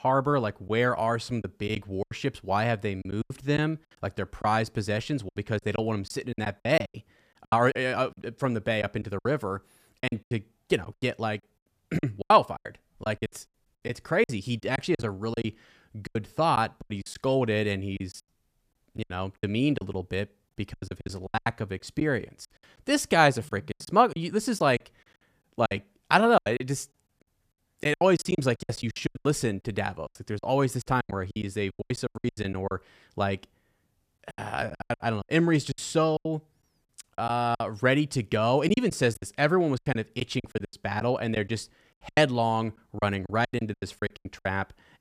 Like, where are some of the big warships? Why have they moved them? Like their prized possessions? Well, because they don't want them sitting in that bay, uh, or uh, from the bay up into the river, and to you know get like, wildfired. Like it's it's crazy. He actually has a really good thought but he's scolded and he's you know demeaned a little bit because of his lack of experience this guy's a freaking smug this is like like i don't know it just it always seems like yes you should listen to davos like there's always this time where he's a voice of reason or like uh, I, I don't know emory's just so uh ready to go and even says this everyone was kind of itching for this battle and they're just headlong running right into this freaking trap